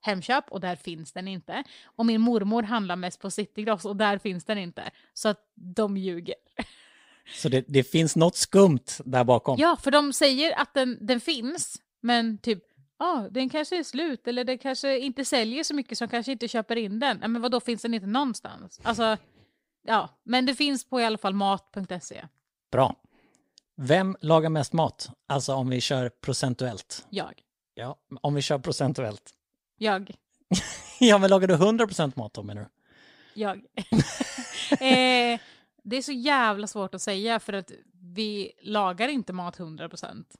Hemköp och där finns den inte. Och min mormor handlar mest på Citygross och där finns den inte. Så att de ljuger. Så det, det finns något skumt där bakom? Ja, för de säger att den, den finns, men typ, ja, ah, den kanske är slut eller det kanske inte säljer så mycket så de kanske inte köper in den. Men då finns den inte någonstans? Alltså. Ja, men det finns på i alla fall mat.se. Bra. Vem lagar mest mat? Alltså om vi kör procentuellt? Jag. Ja, om vi kör procentuellt? Jag. ja, men lagar du 100% mat då, nu? nu? Jag. eh, det är så jävla svårt att säga, för att vi lagar inte mat